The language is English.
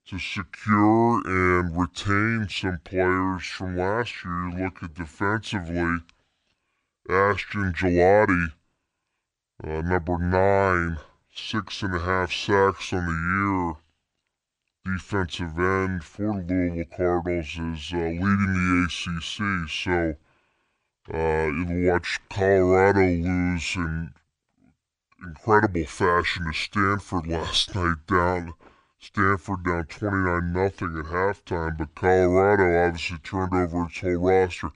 to secure and retain some players from last year. You look at defensively: Ashton Gelotti, uh, number nine. Six and a half sacks on the year, defensive end for the Louisville Cardinals is uh, leading the ACC. So uh, you will watch Colorado lose in incredible fashion to Stanford last night. Down Stanford down twenty nine nothing at halftime, but Colorado obviously turned over its whole roster.